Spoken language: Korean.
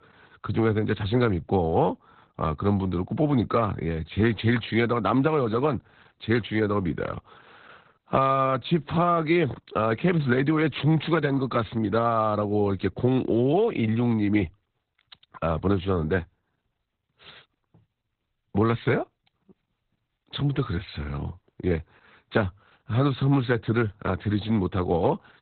그중에서 이제 자신감 있고 아, 그런 분들을 꼭 뽑으니까 예 제일 제일 중요하다고 남자가 여자가 제일 중요하다고 믿어요. 아집학이케이비스 레디오의 아, 중추가 된것 같습니다라고 이렇게 0516님이 5 아, 보내 주셨는데 몰랐어요? 처음부터 그랬어요. 예. 자, 한우 선물 세트를 아, 드리지 못하고